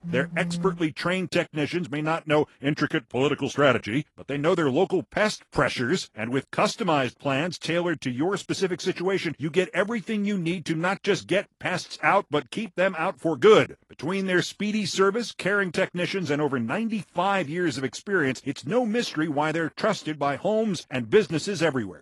Their expertly trained technicians may not know intricate political strategy, but they know their local pest pressures. And with customized plans tailored to your specific situation, you get everything you need to not just get pests out, but keep them out for good. Between their speedy service, caring technicians, and over 95 years of experience, it's no mystery why they're trusted by homes and businesses